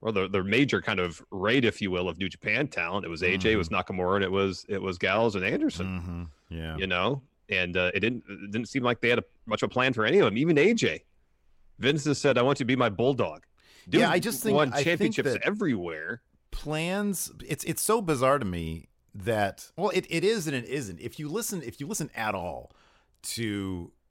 Or well, the their major kind of raid, if you will, of New Japan talent. It was AJ, mm. it was Nakamura, and it was it was Gals and Anderson. Mm-hmm. yeah, You know? And uh, it didn't it didn't seem like they had a, much of a plan for any of them, even AJ. Vincent said, I want you to be my bulldog. Dude's yeah, I just won think won championships I think everywhere. Plans it's it's so bizarre to me that well it, it is and it isn't. If you listen if you listen at all to